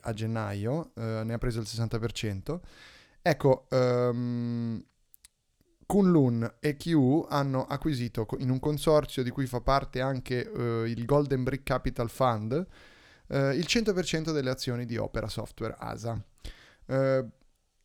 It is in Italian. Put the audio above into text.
a gennaio, eh, ne ha preso il 60%. Ecco... Um, Kunlun e Q hanno acquisito in un consorzio di cui fa parte anche eh, il Golden Brick Capital Fund eh, il 100% delle azioni di Opera Software ASA. Eh,